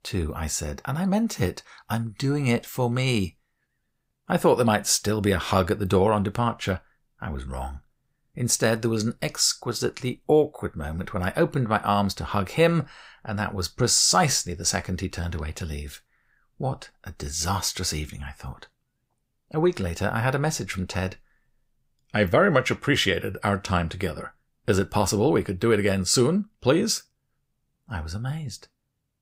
to, I said, and I meant it. I'm doing it for me. I thought there might still be a hug at the door on departure. I was wrong. Instead, there was an exquisitely awkward moment when I opened my arms to hug him, and that was precisely the second he turned away to leave. What a disastrous evening, I thought. A week later, I had a message from Ted. I very much appreciated our time together. Is it possible we could do it again soon, please? I was amazed.